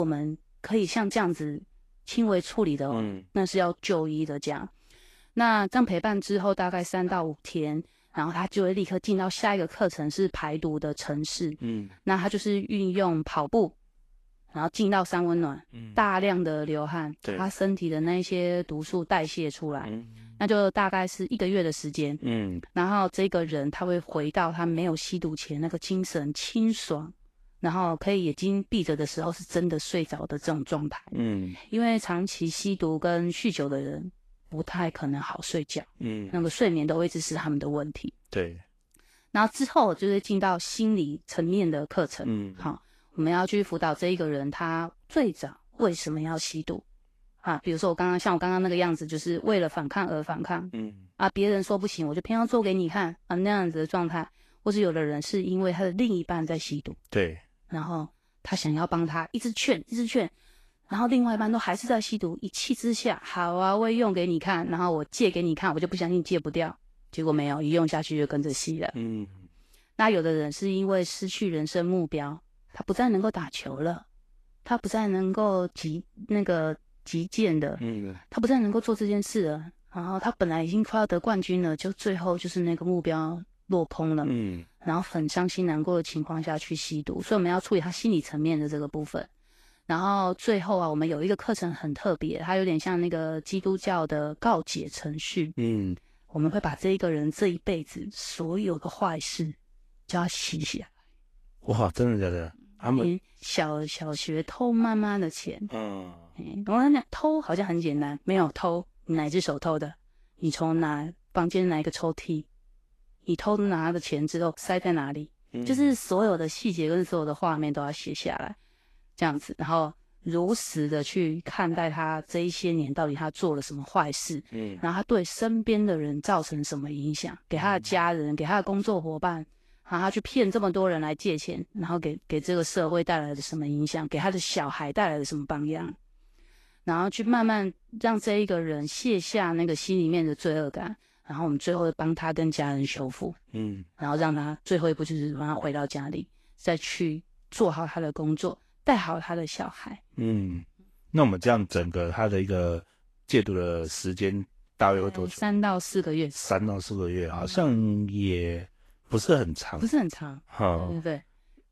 们可以像这样子轻微处理的、哦嗯，那是要就医的。这样，那这样陪伴之后大概三到五天。然后他就会立刻进到下一个课程是排毒的城市。嗯，那他就是运用跑步，然后进到三温暖、嗯，大量的流汗，他身体的那些毒素代谢出来、嗯，那就大概是一个月的时间，嗯，然后这个人他会回到他没有吸毒前那个精神清爽，然后可以眼睛闭着的时候是真的睡着的这种状态，嗯，因为长期吸毒跟酗酒的人。不太可能好睡觉，嗯，那个睡眠都会置是他们的问题。对，然后之后就是进到心理层面的课程，嗯，好，我们要去辅导这一个人，他最早为什么要吸毒啊？比如说我刚刚像我刚刚那个样子，就是为了反抗而反抗，嗯，啊，别人说不行，我就偏要做给你看啊，那样子的状态，或是有的人是因为他的另一半在吸毒，对，然后他想要帮他一直劝，一直劝。然后另外一半都还是在吸毒，一气之下，好啊，我也用给你看，然后我借给你看，我就不相信戒不掉。结果没有，一用下去就跟着吸了。嗯，那有的人是因为失去人生目标，他不再能够打球了，他不再能够集那个集剑的，嗯，他不再能够做这件事了。然后他本来已经快要得冠军了，就最后就是那个目标落空了，嗯，然后很伤心难过的情况下去吸毒，所以我们要处理他心理层面的这个部分。然后最后啊，我们有一个课程很特别，它有点像那个基督教的告解程序。嗯，我们会把这一个人这一辈子所有的坏事，就要写下来。哇，真的假的？阿连、欸、小小学偷妈妈的钱，嗯，我跟你讲，偷好像很简单，没有偷你哪只手偷的，你从哪房间哪一个抽屉，你偷拿的钱之后塞在哪里、嗯，就是所有的细节跟所有的画面都要写下来。这样子，然后如实的去看待他这一些年到底他做了什么坏事，嗯，然后他对身边的人造成什么影响，给他的家人，给他的工作伙伴，然后他去骗这么多人来借钱，然后给给这个社会带来的什么影响，给他的小孩带来了什么榜样，然后去慢慢让这一个人卸下那个心里面的罪恶感，然后我们最后帮他跟家人修复，嗯，然后让他最后一步就是让他回到家里，再去做好他的工作。带好他的小孩。嗯，那我们这样整个他的一个戒毒的时间大约会多久？三到四个月。三到四个月、嗯、好像也不是很长，不是很长。哈、哦，对对对